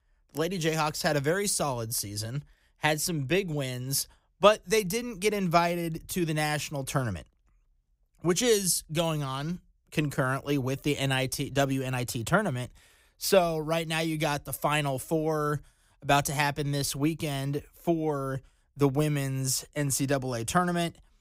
Lady Jayhawks had a very solid season, had some big wins, but they didn't get invited to the national tournament, which is going on concurrently with the WNIT tournament. So, right now, you got the Final Four about to happen this weekend for the women's NCAA tournament,